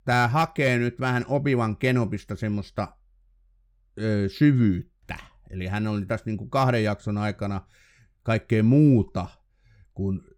tämä hakee nyt vähän opivan kenopista semmoista ö, syvyyttä. Eli hän oli tässä niin kuin kahden jakson aikana kaikkea muuta kuin